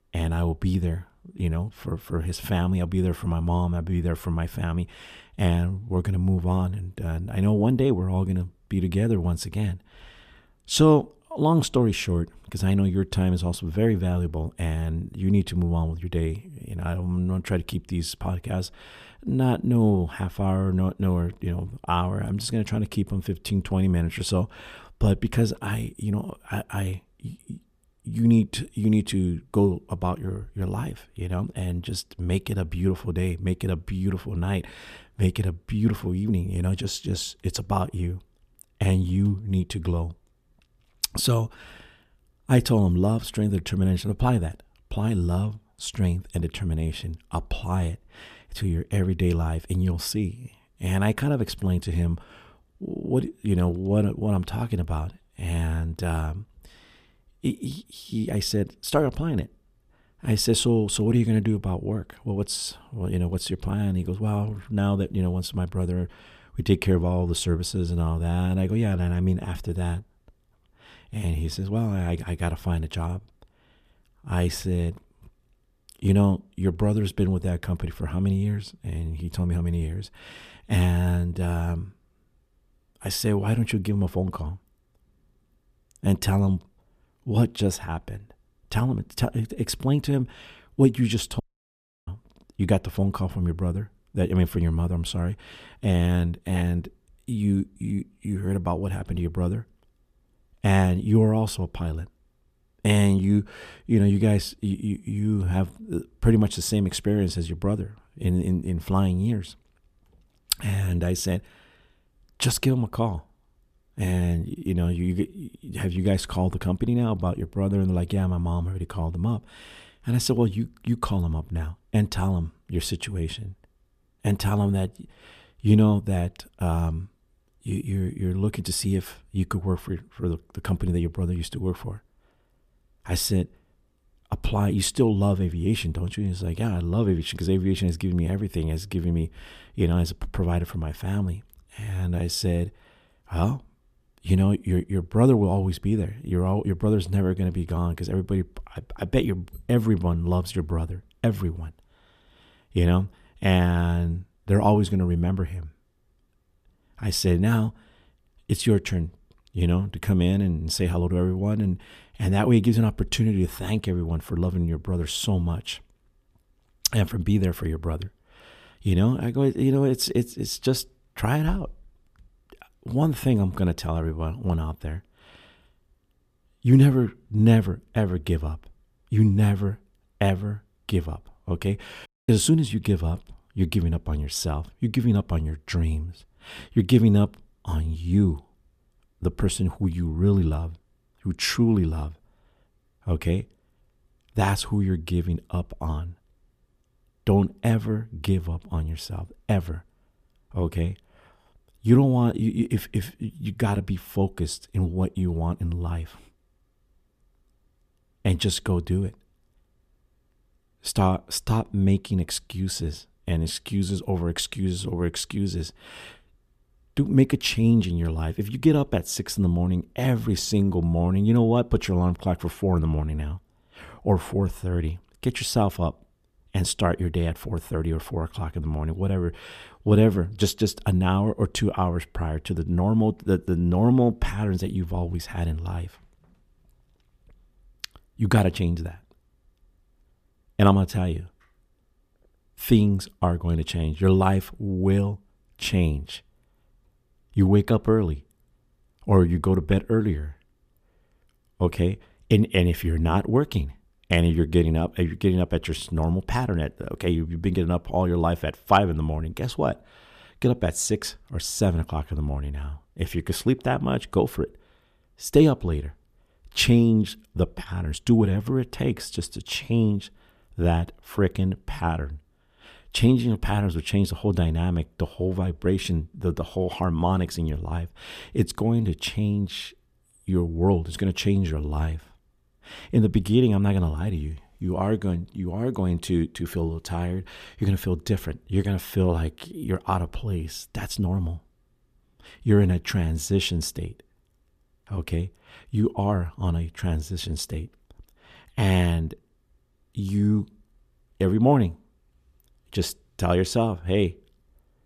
and I will be there. You know, for for his family, I'll be there for my mom, I'll be there for my family, and we're gonna move on. And, and I know one day we're all gonna be together once again. So long story short because I know your time is also very valuable and you need to move on with your day you know I'm not don't, I to don't try to keep these podcasts not no half hour nor no, you know hour I'm just gonna try to keep them 15 20 minutes or so but because I you know I, I you need to, you need to go about your your life you know and just make it a beautiful day make it a beautiful night make it a beautiful evening you know just just it's about you and you need to glow. So, I told him love, strength, and determination. Apply that. Apply love, strength, and determination. Apply it to your everyday life, and you'll see. And I kind of explained to him what you know what, what I'm talking about. And um, he, he, I said, start applying it. I said, so so what are you going to do about work? Well, what's well, you know what's your plan? He goes, well, now that you know once my brother, we take care of all the services and all that. And I go, yeah, and I mean after that and he says well i, I got to find a job i said you know your brother's been with that company for how many years and he told me how many years and um, i say why don't you give him a phone call and tell him what just happened tell him tell, explain to him what you just told now you got the phone call from your brother that i mean from your mother i'm sorry and and you you you heard about what happened to your brother and you are also a pilot and you you know you guys you, you you have pretty much the same experience as your brother in in in flying years and i said just give him a call and you know you, you have you guys called the company now about your brother and they're like yeah my mom already called them up and i said well you you call them up now and tell them your situation and tell them that you know that um you, you're, you're looking to see if you could work for for the, the company that your brother used to work for. I said, Apply. You still love aviation, don't you? And he's like, Yeah, I love aviation because aviation has given me everything, has given me, you know, as a provider for my family. And I said, Well, you know, your your brother will always be there. You're all, your brother's never going to be gone because everybody, I, I bet your, everyone loves your brother. Everyone, you know, and they're always going to remember him i say now it's your turn you know to come in and say hello to everyone and, and that way it gives an opportunity to thank everyone for loving your brother so much and for being there for your brother you know i go you know it's, it's it's just try it out one thing i'm gonna tell everyone out there you never never ever give up you never ever give up okay because as soon as you give up you're giving up on yourself you're giving up on your dreams you're giving up on you the person who you really love who truly love okay that's who you're giving up on don't ever give up on yourself ever okay you don't want if if you got to be focused in what you want in life and just go do it stop stop making excuses and excuses over excuses over excuses do make a change in your life if you get up at 6 in the morning every single morning you know what put your alarm clock for 4 in the morning now or 4.30 get yourself up and start your day at 4.30 or 4 o'clock in the morning whatever whatever just just an hour or two hours prior to the normal the, the normal patterns that you've always had in life you got to change that and i'm gonna tell you things are going to change your life will change You wake up early, or you go to bed earlier. Okay, and and if you're not working, and you're getting up, you're getting up at your normal pattern. At okay, you've been getting up all your life at five in the morning. Guess what? Get up at six or seven o'clock in the morning now. If you can sleep that much, go for it. Stay up later. Change the patterns. Do whatever it takes just to change that freaking pattern. Changing your patterns will change the whole dynamic, the whole vibration, the, the whole harmonics in your life. It's going to change your world. It's going to change your life. In the beginning, I'm not going to lie to you. You are going, you are going to, to feel a little tired. You're going to feel different. You're going to feel like you're out of place. That's normal. You're in a transition state. Okay? You are on a transition state. And you, every morning, just tell yourself, "Hey,